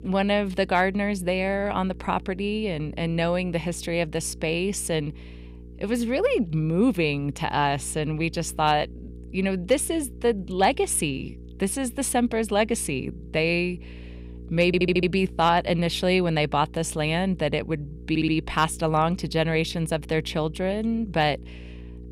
one of the gardeners there on the property and, and knowing the history of the space. And it was really moving to us. And we just thought, you know, this is the legacy. This is the Semper's legacy. They maybe thought initially when they bought this land that it would be passed along to generations of their children but